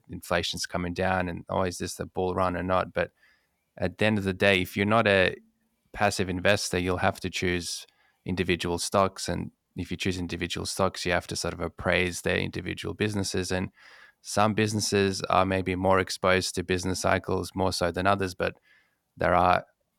inflation's coming down and always oh, this the bull run or not. But at the end of the day, if you're not a passive investor, you'll have to choose individual stocks. And if you choose individual stocks, you have to sort of appraise their individual businesses. And some businesses are maybe more exposed to business cycles more so than others, but there are